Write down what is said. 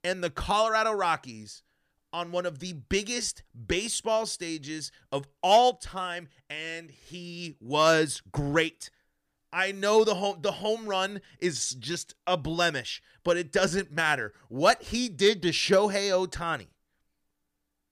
and the Colorado Rockies. On one of the biggest baseball stages of all time, and he was great. I know the home the home run is just a blemish, but it doesn't matter what he did to Shohei Otani.